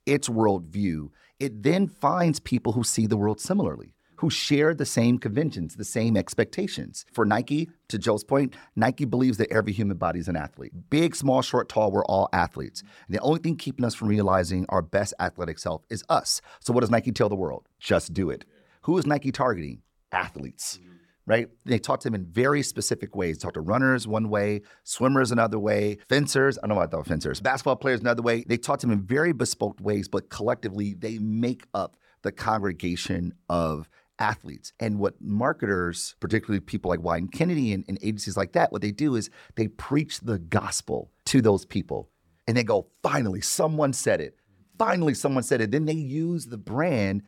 its worldview, it then finds people who see the world similarly who share the same conventions, the same expectations. for nike, to joe's point, nike believes that every human body is an athlete. big, small, short, tall, we're all athletes. And the only thing keeping us from realizing our best athletic self is us. so what does nike tell the world? just do it. who is nike targeting? athletes. Mm-hmm. right. they talk to them in very specific ways. They talk to runners one way, swimmers another way, fencers, i don't know about the fencers, basketball players another way. they talk to them in very bespoke ways, but collectively they make up the congregation of Athletes and what marketers, particularly people like Wine Kennedy and, and agencies like that, what they do is they preach the gospel to those people and they go, finally, someone said it. Finally, someone said it. Then they use the brand